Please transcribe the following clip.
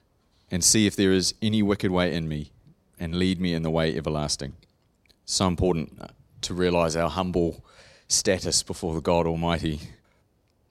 and see if there is any wicked way in me and lead me in the way everlasting. It's so important to realize our humble status before the God Almighty,